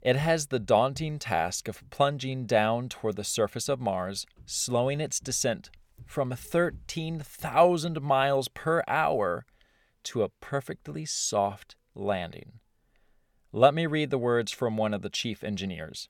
it has the daunting task of plunging down toward the surface of mars slowing its descent from thirteen thousand miles per hour to a perfectly soft landing. Let me read the words from one of the chief engineers.